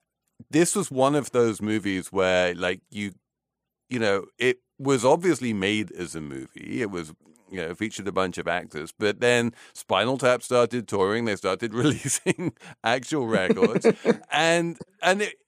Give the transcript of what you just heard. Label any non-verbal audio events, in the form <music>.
this was one of those movies where like you you know, it was obviously made as a movie. It was, you know, featured a bunch of actors. But then Spinal Tap started touring. They started releasing actual records, <laughs> and and